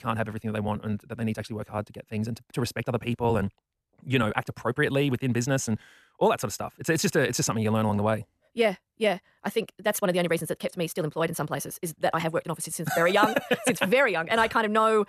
have everything that they want and that they need to actually work hard to get things and to, to respect other people and you know act appropriately within business and all that sort of stuff. It's it's just a it's just something you learn along the way. Yeah. Yeah. I think that's one of the only reasons that kept me still employed in some places is that I have worked in offices since very young, since very young and I kind of know